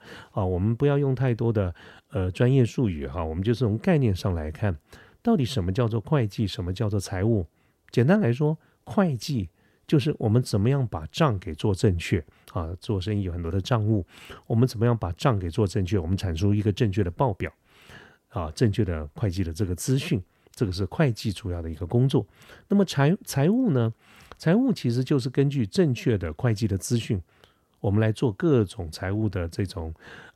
啊，我们不要用太多的呃专业术语哈、啊，我们就从概念上来看，到底什么叫做会计，什么叫做财务。简单来说，会计就是我们怎么样把账给做正确啊，做生意有很多的账务，我们怎么样把账给做正确，我们产出一个正确的报表啊，正确的会计的这个资讯，这个是会计主要的一个工作。那么财财务呢？财务其实就是根据正确的会计的资讯，我们来做各种财务的这种